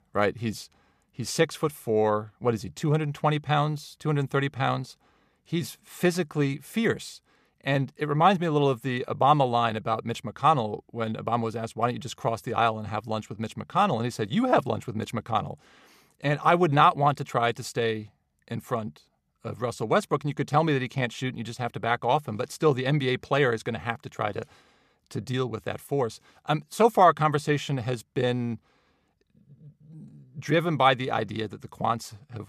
Right? He's he's six foot four what is he 220 pounds 230 pounds he's physically fierce and it reminds me a little of the obama line about mitch mcconnell when obama was asked why don't you just cross the aisle and have lunch with mitch mcconnell and he said you have lunch with mitch mcconnell and i would not want to try to stay in front of russell westbrook and you could tell me that he can't shoot and you just have to back off him but still the nba player is going to have to try to, to deal with that force um, so far our conversation has been driven by the idea that the quants have